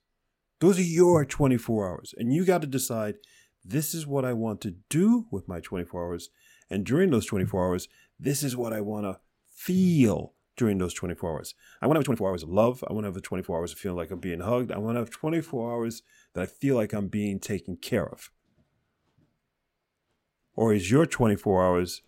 Those are your 24 hours, and you got to decide this is what I want to do with my 24 hours, and during those 24 hours, this is what I want to feel during those 24 hours. I want to have 24 hours of love. I want to have a 24 hours of feeling like I'm being hugged. I want to have 24 hours that I feel like I'm being taken care of. Or is your 24 hours